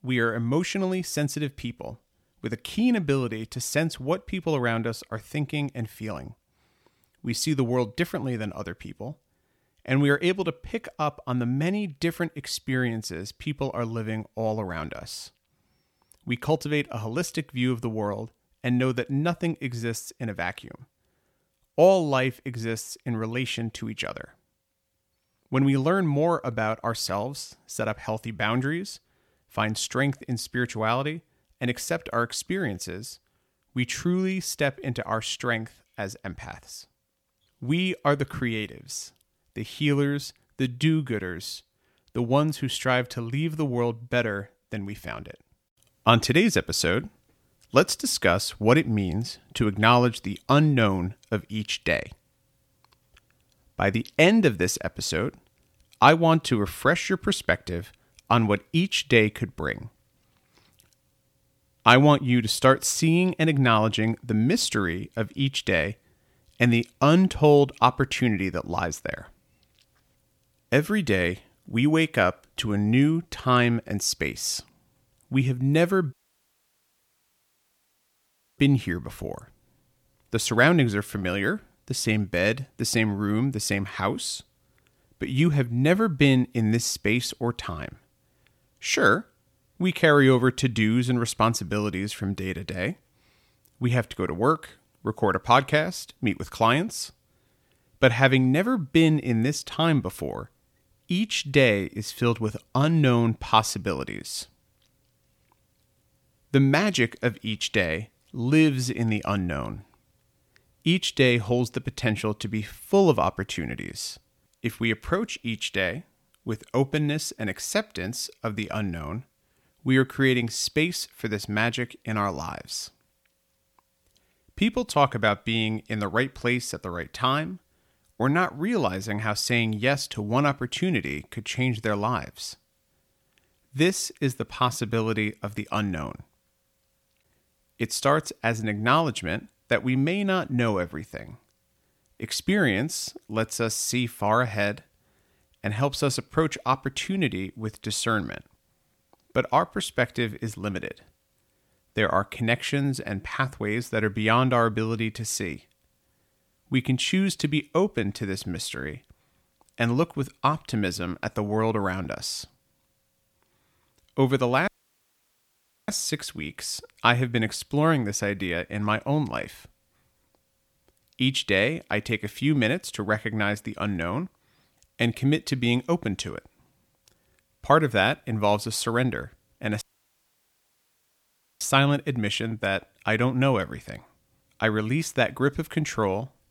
we are emotionally sensitive people with a keen ability to sense what people around us are thinking and feeling. We see the world differently than other people, and we are able to pick up on the many different experiences people are living all around us. We cultivate a holistic view of the world and know that nothing exists in a vacuum. All life exists in relation to each other. When we learn more about ourselves, set up healthy boundaries, find strength in spirituality, and accept our experiences, we truly step into our strength as empaths. We are the creatives, the healers, the do gooders, the ones who strive to leave the world better than we found it. On today's episode, let's discuss what it means to acknowledge the unknown of each day. By the end of this episode, I want to refresh your perspective on what each day could bring. I want you to start seeing and acknowledging the mystery of each day and the untold opportunity that lies there. Every day, we wake up to a new time and space. We have never been here before. The surroundings are familiar the same bed, the same room, the same house. But you have never been in this space or time. Sure, we carry over to do's and responsibilities from day to day. We have to go to work, record a podcast, meet with clients. But having never been in this time before, each day is filled with unknown possibilities. The magic of each day lives in the unknown. Each day holds the potential to be full of opportunities. If we approach each day with openness and acceptance of the unknown, we are creating space for this magic in our lives. People talk about being in the right place at the right time, or not realizing how saying yes to one opportunity could change their lives. This is the possibility of the unknown. It starts as an acknowledgement that we may not know everything. Experience lets us see far ahead and helps us approach opportunity with discernment. But our perspective is limited. There are connections and pathways that are beyond our ability to see. We can choose to be open to this mystery and look with optimism at the world around us. Over the last six weeks, I have been exploring this idea in my own life. Each day, I take a few minutes to recognize the unknown and commit to being open to it. Part of that involves a surrender and a silent admission that I don't know everything. I release that grip of control